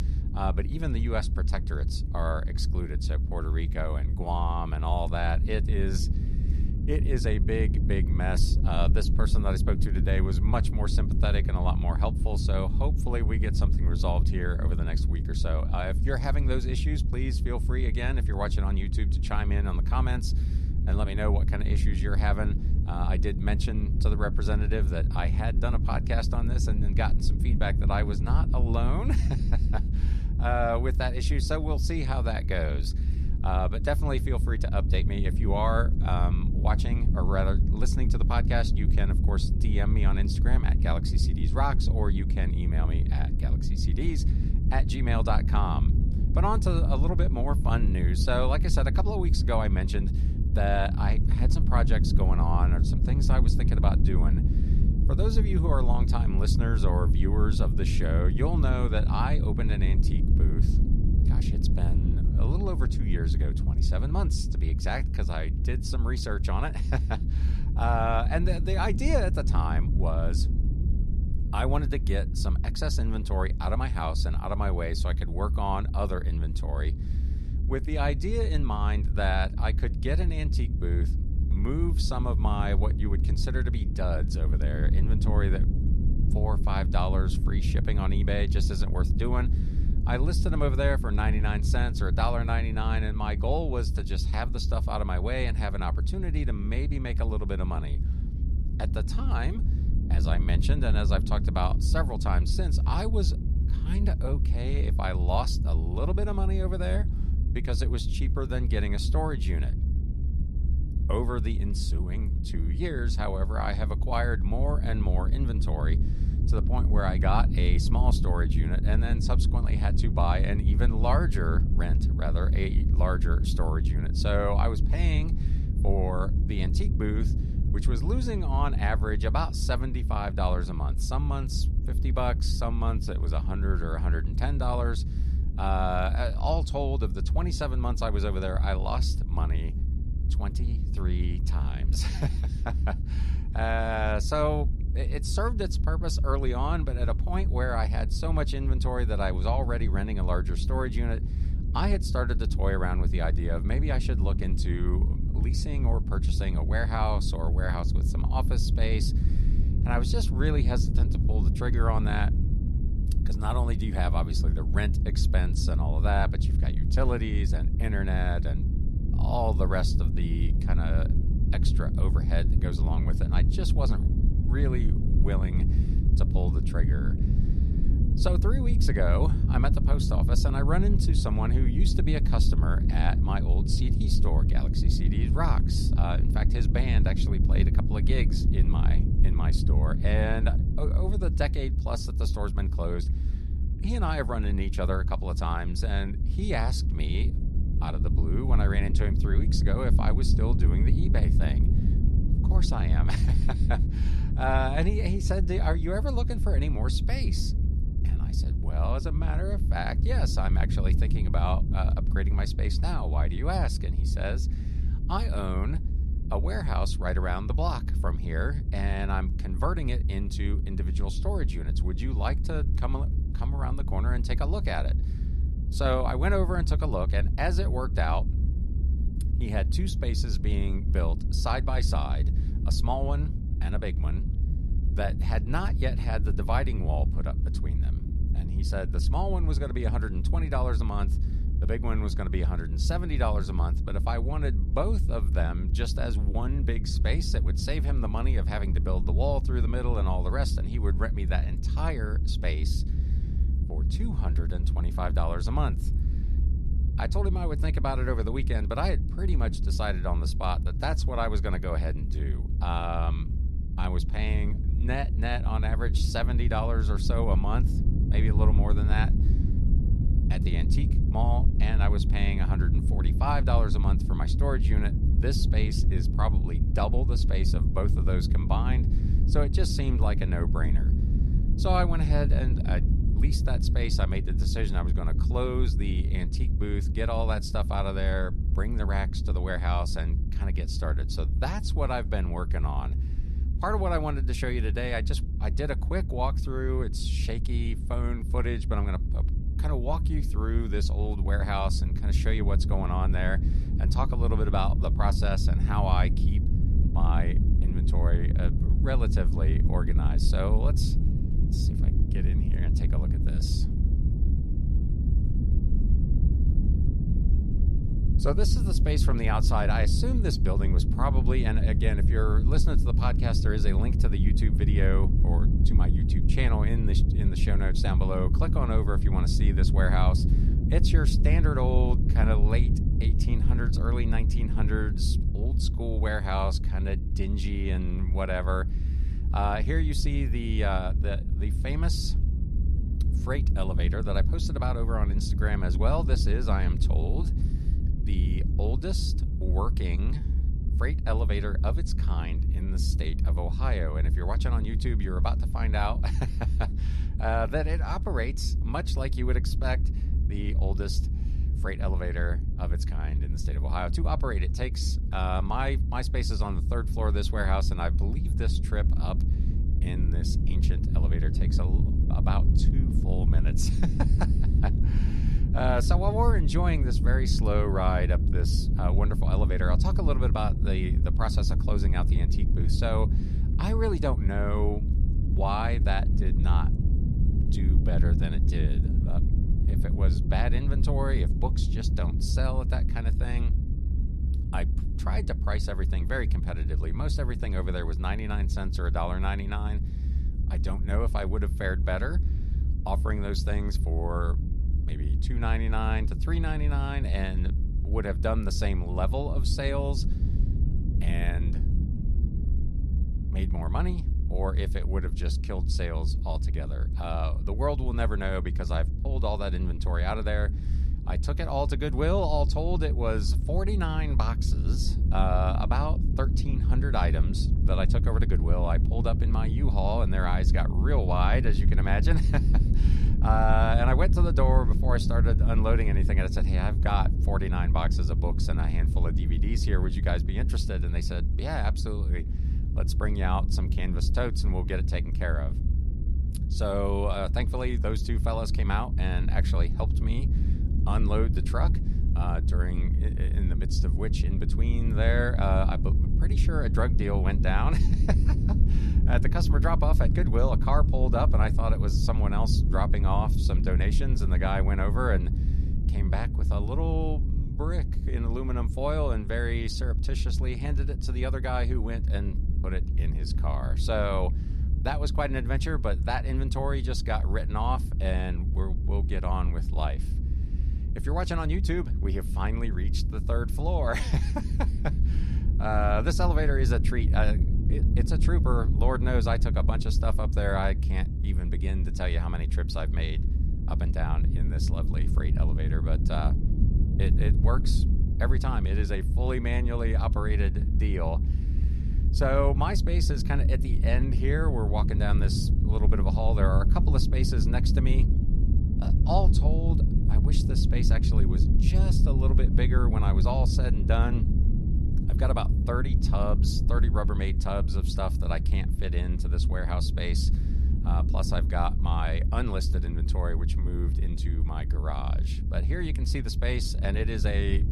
Uh, but even the U.S. protectorates are excluded. So Puerto Rico and Guam and all that. It is. It is a big, big mess. Uh, this person that I spoke to today was much more sympathetic and a lot more helpful. So hopefully we get something resolved here over the next week or so. Uh, if you're having those issues, please feel free again, if you're watching on YouTube, to chime in on the comments and let me know what kind of issues you're having. Uh, I did mention to the representative that I had done a podcast on this and then gotten some feedback that I was not alone uh, with that issue. So we'll see how that goes. Uh, but definitely feel free to update me. If you are um, watching or rather listening to the podcast, you can, of course, DM me on Instagram at Rocks, or you can email me at galaxycds at gmail.com. But on to a little bit more fun news. So like I said, a couple of weeks ago, I mentioned that I had some projects going on or some things I was thinking about doing. For those of you who are longtime listeners or viewers of the show, you'll know that I opened an antique booth gosh it's been a little over two years ago 27 months to be exact because i did some research on it uh, and the, the idea at the time was i wanted to get some excess inventory out of my house and out of my way so i could work on other inventory with the idea in mind that i could get an antique booth move some of my what you would consider to be duds over there inventory that four or five dollars free shipping on ebay just isn't worth doing I listed them over there for 99 cents or $1.99, and my goal was to just have the stuff out of my way and have an opportunity to maybe make a little bit of money. At the time, as I mentioned, and as I've talked about several times since, I was kind of okay if I lost a little bit of money over there because it was cheaper than getting a storage unit. Over the ensuing two years, however, I have acquired more and more inventory to the point where I got a small storage unit and then subsequently had to buy an even larger rent, rather, a larger storage unit. So I was paying for the antique booth, which was losing on average about $75 a month. Some months, 50 bucks. Some months, it was 100 or $110. Uh, all told, of the 27 months I was over there, I lost money 23 times. uh, so... It served its purpose early on, but at a point where I had so much inventory that I was already renting a larger storage unit, I had started to toy around with the idea of maybe I should look into leasing or purchasing a warehouse or a warehouse with some office space. And I was just really hesitant to pull the trigger on that because not only do you have obviously the rent expense and all of that, but you've got utilities and internet and all the rest of the kind of extra overhead that goes along with it and i just wasn't really willing to pull the trigger so three weeks ago i'm at the post office and i run into someone who used to be a customer at my old cd store galaxy CDs rocks uh, in fact his band actually played a couple of gigs in my in my store and over the decade plus that the store's been closed he and i have run into each other a couple of times and he asked me out of the blue, when I ran into him three weeks ago, if I was still doing the eBay thing. Well, of course I am. uh, and he, he said, Are you ever looking for any more space? And I said, Well, as a matter of fact, yes, I'm actually thinking about uh, upgrading my space now. Why do you ask? And he says, I own a warehouse right around the block from here and I'm converting it into individual storage units. Would you like to come come around the corner and take a look at it? So I went over and took a look, and as it worked out, he had two spaces being built side by side, a small one and a big one, that had not yet had the dividing wall put up between them. And he said the small one was gonna be $120 a month, the big one was gonna be $170 a month. But if I wanted both of them just as one big space, it would save him the money of having to build the wall through the middle and all the rest, and he would rent me that entire space. For $225 a month. I told him I would think about it over the weekend, but I had pretty much decided on the spot that that's what I was going to go ahead and do. Um, I was paying net, net on average $70 or so a month, maybe a little more than that at the antique mall, and I was paying $145 a month for my storage unit. This space is probably double the space of both of those combined, so it just seemed like a no brainer. So I went ahead and I leased that space. I made the decision I was going to close the antique booth, get all that stuff out of there, bring the racks to the warehouse, and kind of get started. So that's what I've been working on. Part of what I wanted to show you today, I just I did a quick walkthrough. It's shaky phone footage, but I'm going to kind of walk you through this old warehouse and kind of show you what's going on there, and talk a little bit about the process and how I keep my inventory uh, relatively organized. So let's. See if I can get in here and take a look at this. So, this is the space from the outside. I assume this building was probably, and again, if you're listening to the podcast, there is a link to the YouTube video or to my YouTube channel in the, in the show notes down below. Click on over if you want to see this warehouse. It's your standard old kind of late 1800s, early 1900s old school warehouse, kind of dingy and whatever. Uh, here you see the, uh, the the famous freight elevator that I posted about over on Instagram as well. This is, I am told, the oldest working freight elevator of its kind in the state of Ohio. And if you're watching on YouTube, you're about to find out uh, that it operates much like you would expect the oldest. Freight elevator of its kind in the state of Ohio to operate. It takes uh, my my space is on the third floor of this warehouse, and I believe this trip up in this ancient elevator takes a l- about two full minutes. uh, so while we're enjoying this very slow ride up this uh, wonderful elevator, I'll talk a little bit about the the process of closing out the antique booth. So I really don't know why that did not do better than it did. Uh, if it was bad inventory if books just don't sell at that kind of thing i p- tried to price everything very competitively most everything over there was 99 cents or $1.99 i don't know if i would have fared better offering those things for maybe 2.99 to 3.99 and would have done the same level of sales and made more money or if it would have just killed sales altogether. Uh, the world will never know because I've pulled all that inventory out of there. I took it all to Goodwill. All told, it was 49 boxes, uh, about 1,300 items that I took over to Goodwill. I pulled up in my U Haul and their eyes got real wide, as you can imagine. uh, and I went to the door before I started unloading anything and I said, Hey, I've got 49 boxes of books and a handful of DVDs here. Would you guys be interested? And they said, Yeah, absolutely. Let's bring you out some canvas totes, and we'll get it taken care of. So, uh, thankfully, those two fellows came out and actually helped me unload the truck. Uh, during, in the midst of which, in between there, uh, I'm pretty sure a drug deal went down at the customer drop off at Goodwill. A car pulled up, and I thought it was someone else dropping off some donations. And the guy went over and came back with a little brick in aluminum foil, and very surreptitiously handed it to the other guy who went and. Put it in his car. So that was quite an adventure, but that inventory just got written off, and we're, we'll get on with life. If you're watching on YouTube, we have finally reached the third floor. uh, this elevator is a treat. Uh, it, it's a trooper. Lord knows I took a bunch of stuff up there. I can't even begin to tell you how many trips I've made up and down in this lovely freight elevator, but uh, it, it works every time. It is a fully manually operated deal so my space is kind of at the end here we're walking down this little bit of a hall there are a couple of spaces next to me uh, all told i wish this space actually was just a little bit bigger when i was all said and done i've got about 30 tubs 30 rubbermaid tubs of stuff that i can't fit into this warehouse space uh, plus i've got my unlisted inventory which moved into my garage but here you can see the space and it is a